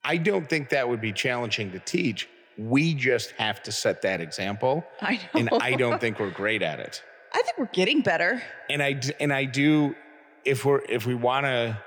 I don't think that would be challenging to teach. We just have to set that example. I know, and I don't think we're great at it. I think we're getting better. And I d- and I do if we're if we want to